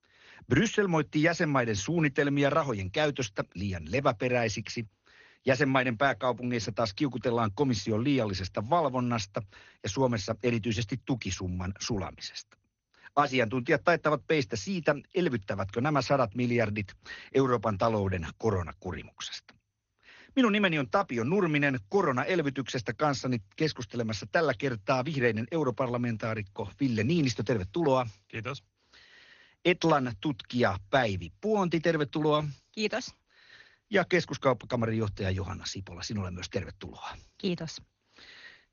Bryssel moitti jäsenmaiden suunnitelmia rahojen käytöstä liian leväperäisiksi Jäsenmaiden pääkaupungeissa taas kiukutellaan komission liiallisesta valvonnasta ja Suomessa erityisesti tukisumman sulamisesta. Asiantuntijat taittavat peistä siitä, elvyttävätkö nämä sadat miljardit Euroopan talouden koronakurimuksesta. Minun nimeni on Tapio Nurminen, koronaelvytyksestä kanssani keskustelemassa tällä kertaa vihreinen europarlamentaarikko Ville Niinistö, tervetuloa. Kiitos. Etlan tutkija Päivi Puonti, tervetuloa. Kiitos ja keskuskauppakamarin johtaja Johanna Sipola, sinulle myös tervetuloa. Kiitos.